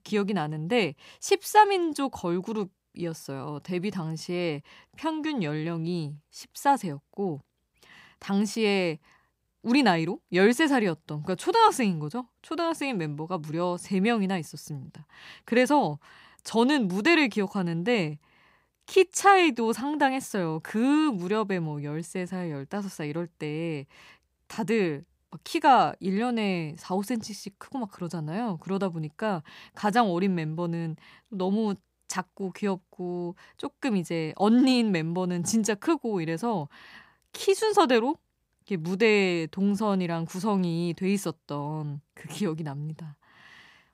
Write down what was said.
기억이 나는데, 13인조 걸그룹이었어요. 데뷔 당시에 평균 연령이 14세였고, 당시에 우리나이로 13살이었던, 그러니까 초등학생인 거죠? 초등학생인 멤버가 무려 3명이나 있었습니다. 그래서 저는 무대를 기억하는데, 키 차이도 상당했어요. 그 무렵에 뭐 13살, 15살 이럴 때, 다들 키가 1년에 4, 5cm씩 크고 막 그러잖아요. 그러다 보니까 가장 어린 멤버는 너무 작고 귀엽고 조금 이제 언니인 멤버는 진짜 크고 이래서 키 순서대로 무대 동선이랑 구성이 돼 있었던 그 기억이 납니다.